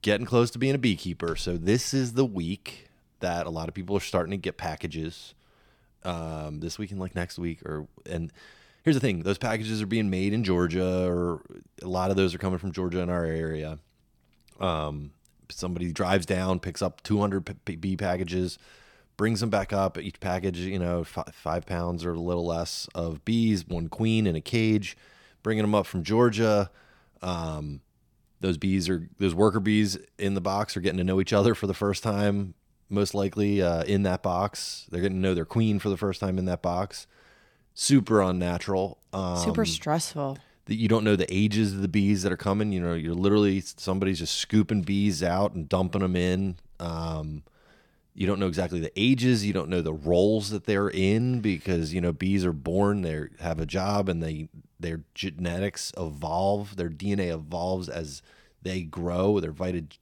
getting close to being a beekeeper so this is the week that a lot of people are starting to get packages um this week and like next week or and here's the thing those packages are being made in georgia or a lot of those are coming from georgia in our area um Somebody drives down, picks up 200 p- bee packages, brings them back up. Each package, you know, f- five pounds or a little less of bees, one queen in a cage, bringing them up from Georgia. Um, those bees are, those worker bees in the box are getting to know each other for the first time, most likely uh, in that box. They're getting to know their queen for the first time in that box. Super unnatural. Um, Super stressful. You don't know the ages of the bees that are coming. You know, you're literally somebody's just scooping bees out and dumping them in. Um, you don't know exactly the ages. You don't know the roles that they're in because, you know, bees are born, they have a job, and they their genetics evolve. Their DNA evolves as they grow. Their